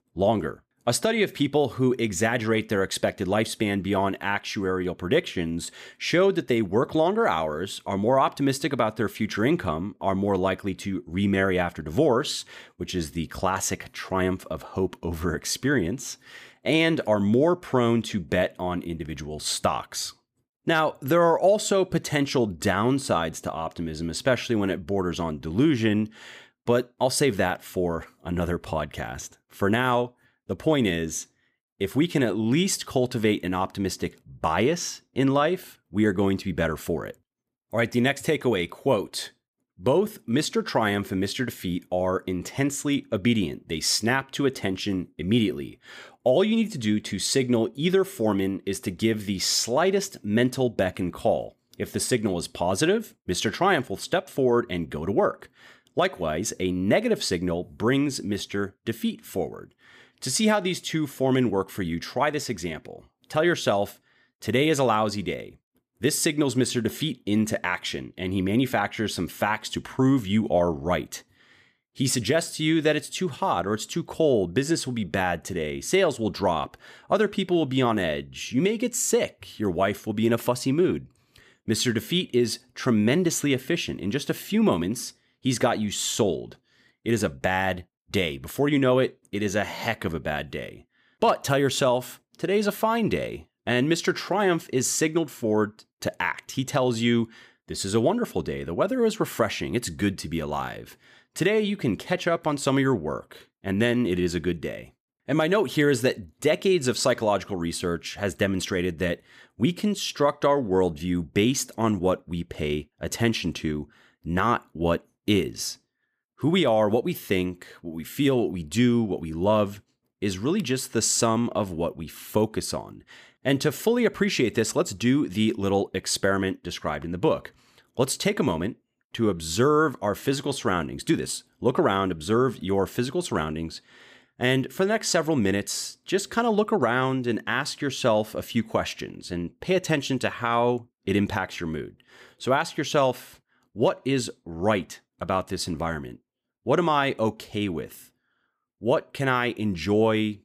longer. A study of people who exaggerate their expected lifespan beyond actuarial predictions showed that they work longer hours, are more optimistic about their future income, are more likely to remarry after divorce, which is the classic triumph of hope over experience, and are more prone to bet on individual stocks. Now, there are also potential downsides to optimism, especially when it borders on delusion, but I'll save that for another podcast. For now, the point is if we can at least cultivate an optimistic bias in life, we are going to be better for it. All right, the next takeaway quote. Both Mr. Triumph and Mr. Defeat are intensely obedient. They snap to attention immediately. All you need to do to signal either foreman is to give the slightest mental beck and call. If the signal is positive, Mr. Triumph will step forward and go to work. Likewise, a negative signal brings Mr. Defeat forward. To see how these two foremen work for you, try this example. Tell yourself, today is a lousy day. This signals Mr. Defeat into action, and he manufactures some facts to prove you are right. He suggests to you that it's too hot or it's too cold. Business will be bad today. Sales will drop. Other people will be on edge. You may get sick. Your wife will be in a fussy mood. Mr. Defeat is tremendously efficient. In just a few moments, he's got you sold. It is a bad day. Before you know it, it is a heck of a bad day. But tell yourself today's a fine day. And Mr. Triumph is signaled forward to act. He tells you, This is a wonderful day. The weather is refreshing. It's good to be alive. Today, you can catch up on some of your work, and then it is a good day. And my note here is that decades of psychological research has demonstrated that we construct our worldview based on what we pay attention to, not what is. Who we are, what we think, what we feel, what we do, what we love. Is really just the sum of what we focus on. And to fully appreciate this, let's do the little experiment described in the book. Let's take a moment to observe our physical surroundings. Do this look around, observe your physical surroundings. And for the next several minutes, just kind of look around and ask yourself a few questions and pay attention to how it impacts your mood. So ask yourself what is right about this environment? What am I okay with? What can I enjoy,